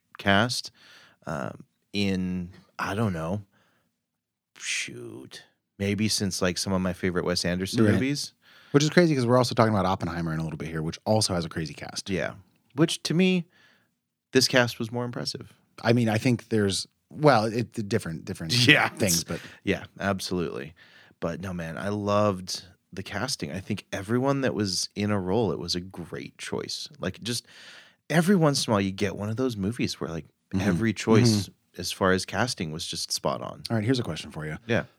cast um, in, I don't know, shoot, maybe since like some of my favorite Wes Anderson yeah. movies. Which is crazy because we're also talking about Oppenheimer in a little bit here, which also has a crazy cast. Yeah. Which to me, this cast was more impressive. I mean, I think there's, well, it, different different yeah. things, but. yeah, absolutely. But no, man, I loved the casting. I think everyone that was in a role, it was a great choice. Like just every once in a while, you get one of those movies where like mm-hmm. every choice mm-hmm. as far as casting was just spot on. All right. Here's a question for you. Yeah. Uh,